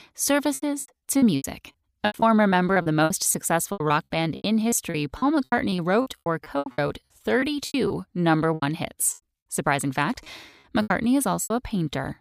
services to music. A former member of the most successful rock band in history, Paul McCartney wrote or co wrote 32 number one hits. Surprising fact? McCartney is also a painter